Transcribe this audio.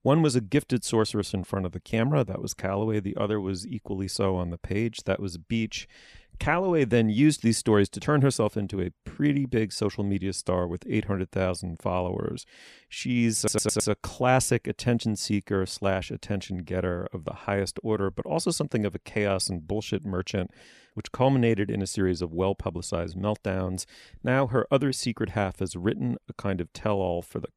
One was a gifted sorceress in front of the camera. That was Calloway. The other was equally so on the page. That was Beach. Calloway then used these stories to turn herself into a pretty big social media star with 800,000 followers. She's a classic attention seeker slash attention getter of the highest order, but also something of a chaos and bullshit merchant, which culminated in a series of well publicized meltdowns. Now, her other secret half has written a kind of tell all for the